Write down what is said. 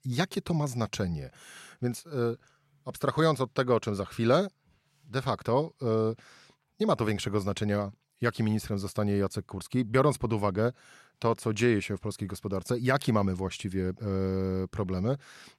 jakie to ma znaczenie? Więc y, abstrahując od tego, o czym za chwilę, de facto y, nie ma to większego znaczenia. Jakim ministrem zostanie Jacek Kurski, biorąc pod uwagę to, co dzieje się w polskiej gospodarce, jakie mamy właściwie e, problemy.